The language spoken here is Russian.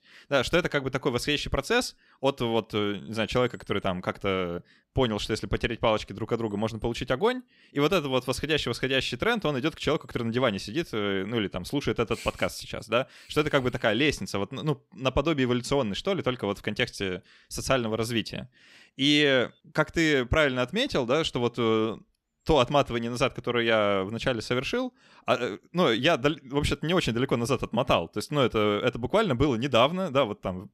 Да, что это как бы такой восходящий процесс от вот, не знаю, человека, который там как-то понял, что если потереть палочки друг от друга, можно получить огонь. И вот этот вот восходящий-восходящий тренд, он идет к человеку, который на диване сидит, ну или там слушает этот подкаст сейчас, да. Что это как бы такая лестница, вот, ну, наподобие эволюционной, что ли, только вот в контексте социального развития. И как ты правильно отметил, да, что вот то отматывание назад, которое я вначале совершил, а, ну, я дал- вообще-то не очень далеко назад отмотал. То есть, ну, это, это буквально было недавно, да, вот там